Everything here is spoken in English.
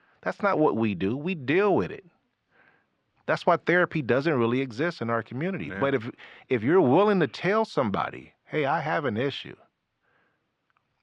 That's not what we do, we deal with it. That's why therapy doesn't really exist in our community. Yeah. But if if you're willing to tell somebody, hey, I have an issue,